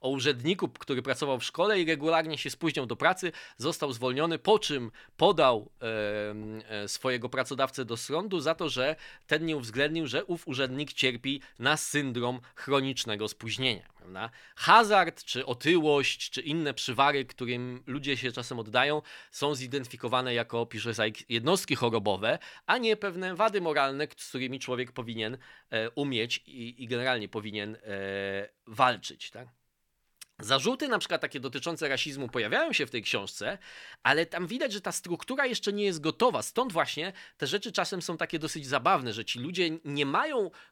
o urzędniku, który pracował w szkole i regularnie się spóźniał do pracy, został zwolniony, po czym podał e, swojego pracodawcę do sądu za to, że ten nie uwzględnił, że ów urzędnik cierpi na syndrom chronicznego spóźnienia. Prawda? Hazard, czy otyłość, czy inne przywary, którym ludzie się czasem oddają, są zidentyfikowane jako, pisze, za jednostki chorobowe, a nie pewne wady moralne, z którymi człowiek powinien e, umieć i, i generować. Nie powinien y, walczyć. Tak? Zarzuty, na przykład takie dotyczące rasizmu pojawiają się w tej książce, ale tam widać, że ta struktura jeszcze nie jest gotowa. Stąd właśnie te rzeczy czasem są takie dosyć zabawne, że ci ludzie nie mają